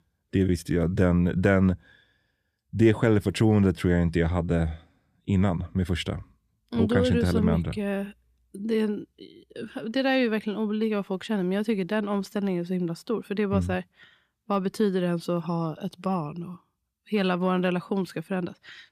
Det visste jag. Den, den, det självförtroendet tror jag inte jag hade innan, med första. Och, och då är det, så mycket, det, det där är ju verkligen olika vad folk känner. Men jag tycker den omställningen är så himla stor. För det är bara mm. så här. Vad betyder det ens att ha ett barn? Och hela vår relation ska förändras.